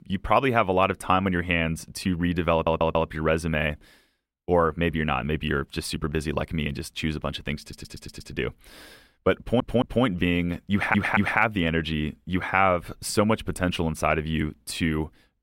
you probably have a lot of time on your hands to redevelop your resume. Or maybe you're not. Maybe you're just super busy like me and just choose a bunch of things to do. But point being, you have the energy, you have so much potential inside of you to